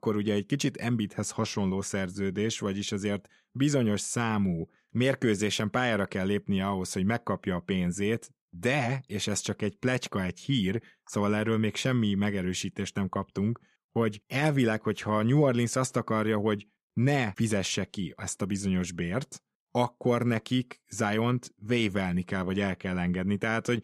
ugye egy kicsit mbt hasonló szerződés, vagyis azért bizonyos számú mérkőzésen pályára kell lépnie ahhoz, hogy megkapja a pénzét, de, és ez csak egy plecska, egy hír, szóval erről még semmi megerősítést nem kaptunk, hogy elvileg, hogyha New Orleans azt akarja, hogy ne fizesse ki ezt a bizonyos bért, akkor nekik Zajont vévelni kell, vagy el kell engedni. Tehát, hogy